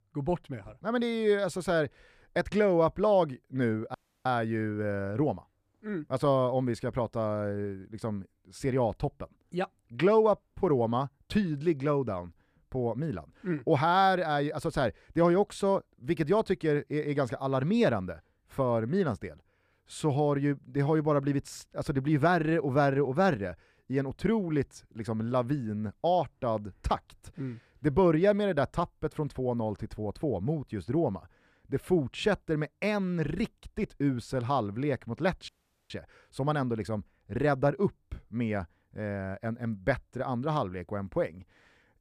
går bort med det här. Nej men det är ju alltså så här, ett Glow-up-lag nu är ju eh, Roma. Mm. Alltså om vi ska prata eh, liksom, serie a ja. Glow-up på Roma, tydlig glow-down på Milan. Mm. Och här är alltså så här, det har ju, också, vilket jag tycker är, är ganska alarmerande för Milans del, så har ju, det har ju bara blivit alltså det blir värre och värre och värre i en otroligt liksom, lavinartad takt. Mm. Det börjar med det där tappet från 2-0 till 2-2 mot just Roma. Det fortsätter med en riktigt usel halvlek mot Lecce, som man ändå liksom räddar upp med eh, en, en bättre andra halvlek och en poäng.